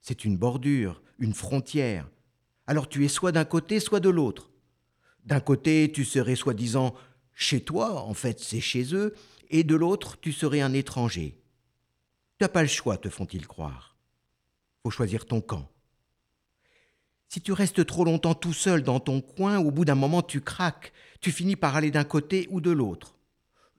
c'est une bordure, une frontière. Alors tu es soit d'un côté, soit de l'autre. D'un côté, tu serais soi-disant chez toi, en fait, c'est chez eux et de l'autre, tu serais un étranger. Tu n'as pas le choix, te font-ils croire. Faut choisir ton camp. Si tu restes trop longtemps tout seul dans ton coin, au bout d'un moment, tu craques, tu finis par aller d'un côté ou de l'autre.